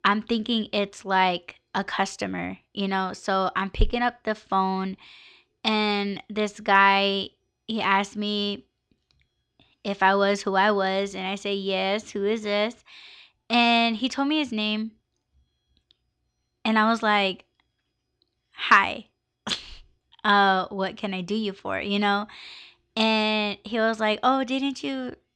I'm thinking it's like a customer, you know? So I'm picking up the phone and this guy, he asked me if I was who I was, and I say, Yes, who is this? And he told me his name. And I was like, Hi. uh, what can I do you for, you know? And he was like, Oh, didn't you,